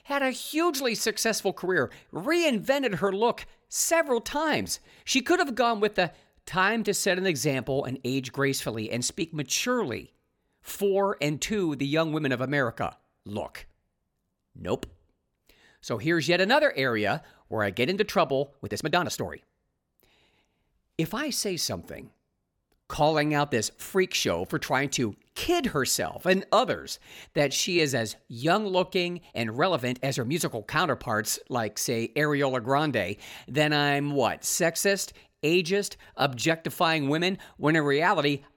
had a hugely successful career, reinvented her look several times. She could have gone with the time to set an example and age gracefully and speak maturely for and to the young women of America look. Nope. So here's yet another area where I get into trouble with this Madonna story. If I say something, calling out this freak show for trying to kid herself and others that she is as young looking and relevant as her musical counterparts, like, say, Ariola Grande, then I'm what? Sexist, ageist, objectifying women? When in reality,